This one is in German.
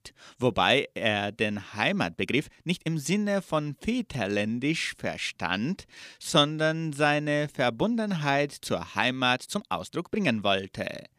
wobei er den Heimatbegriff nicht im Sinne von Väterländisch verstand, sondern seine Verbundenheit zur Heimat zum Ausdruck bringen wollte.